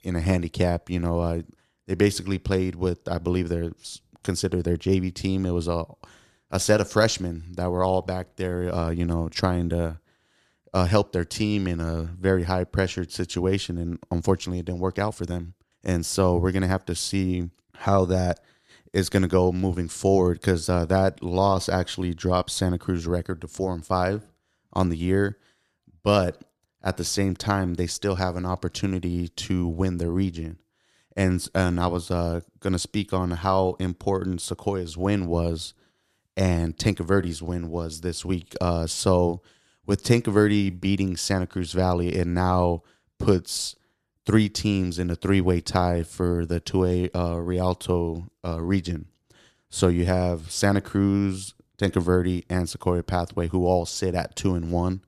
in a handicap. You know, uh, they basically played with, I believe, their— Consider their JV team. It was a, a set of freshmen that were all back there, uh, you know, trying to uh, help their team in a very high-pressured situation. And unfortunately, it didn't work out for them. And so we're going to have to see how that is going to go moving forward because uh, that loss actually dropped Santa Cruz's record to four and five on the year. But at the same time, they still have an opportunity to win the region. And, and i was uh, going to speak on how important sequoia's win was and Tank Verde's win was this week. Uh, so with Tank Verde beating santa cruz valley, it now puts three teams in a three-way tie for the 2 uh rialto uh, region. so you have santa cruz, Tank Verde, and sequoia pathway, who all sit at two and one